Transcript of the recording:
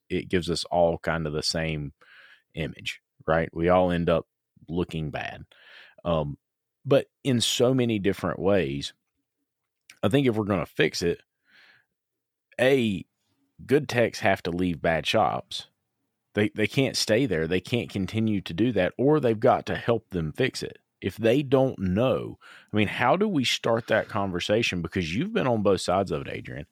it gives us all kind of the same image, right? We all end up looking bad. Um, but in so many different ways, I think if we're gonna fix it, a Good techs have to leave bad shops. They, they can't stay there. They can't continue to do that. Or they've got to help them fix it. If they don't know, I mean, how do we start that conversation? Because you've been on both sides of it, Adrian.